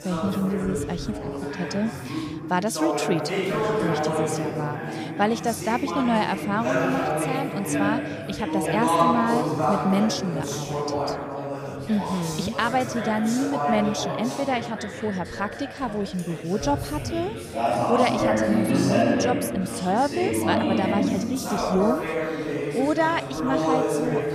wenn ich nicht in dieses Archiv geguckt hätte, war das Retreat, wo ich dieses Jahr war. Weil ich das, da habe ich eine neue Erfahrung gemacht, Sam, und zwar, ich habe das erste Mal mit Menschen gearbeitet. Mhm. Ich arbeite ja nie mit Menschen. Entweder ich hatte vorher Praktika, wo ich einen Bürojob hatte, oder ich hatte nur so Nebenjobs im Service, weil aber da war ich halt richtig jung. Oder ich mache halt so